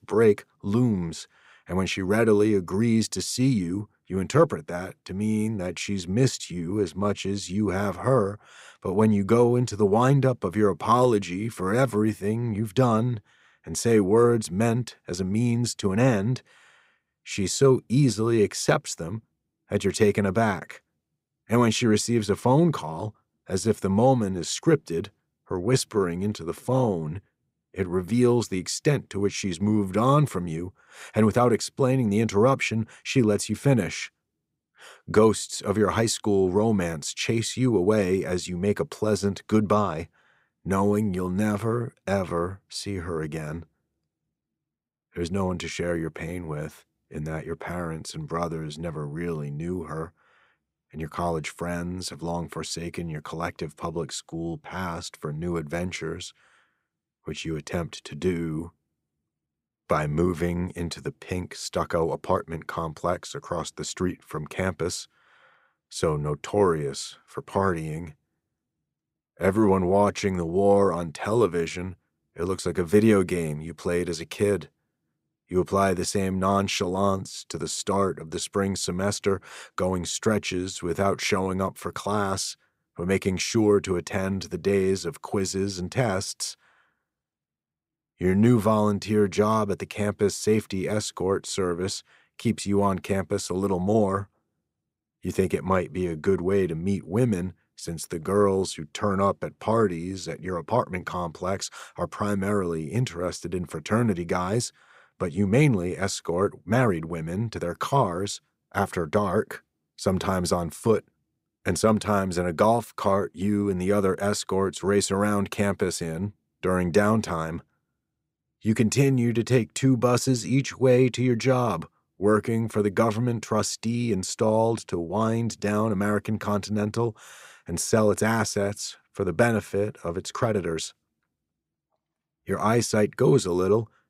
break looms, and when she readily agrees to see you, you interpret that to mean that she's missed you as much as you have her, but when you go into the wind-up of your apology for everything you've done, and say words meant as a means to an end, she so easily accepts them that you're taken aback. And when she receives a phone call, as if the moment is scripted, her whispering into the phone, it reveals the extent to which she's moved on from you, and without explaining the interruption, she lets you finish. Ghosts of your high school romance chase you away as you make a pleasant goodbye. Knowing you'll never, ever see her again. There's no one to share your pain with in that your parents and brothers never really knew her, and your college friends have long forsaken your collective public school past for new adventures, which you attempt to do by moving into the pink stucco apartment complex across the street from campus, so notorious for partying. Everyone watching the war on television, it looks like a video game you played as a kid. You apply the same nonchalance to the start of the spring semester, going stretches without showing up for class, or making sure to attend the days of quizzes and tests. Your new volunteer job at the Campus Safety Escort Service keeps you on campus a little more. You think it might be a good way to meet women. Since the girls who turn up at parties at your apartment complex are primarily interested in fraternity guys, but you mainly escort married women to their cars after dark, sometimes on foot, and sometimes in a golf cart you and the other escorts race around campus in during downtime. You continue to take two buses each way to your job. Working for the government trustee installed to wind down American Continental and sell its assets for the benefit of its creditors. Your eyesight goes a little,